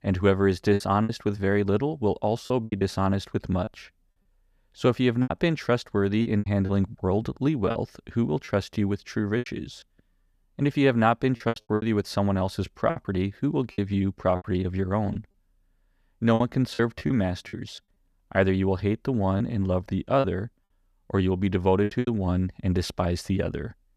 and whoever is dishonest with very little will also be dishonest with much. So if you have not been trustworthy in handling worldly wealth, who will trust you with true riches? And if you have not been trustworthy with someone else's property, who will give you property of your own? No one can serve two masters. Either you will hate the one and love the other, or you will be devoted to the one and despise the other.